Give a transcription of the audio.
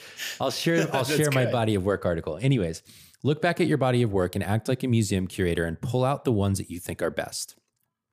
i'll share i'll share great. my body of work article anyways look back at your body of work and act like a museum curator and pull out the ones that you think are best